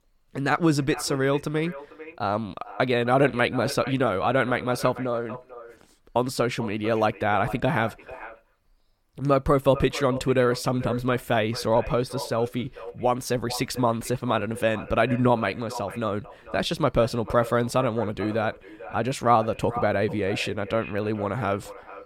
and that was a bit surreal to me. Um, again, I don't make myself, you know, I don't make myself known on social media like that. I think I have my profile picture on Twitter is sometimes my face, or I'll post a selfie once every six months if I'm at an event. But I do not make myself known. That's just my personal preference. I don't want to do that. I just rather talk about aviation. I don't really want to have.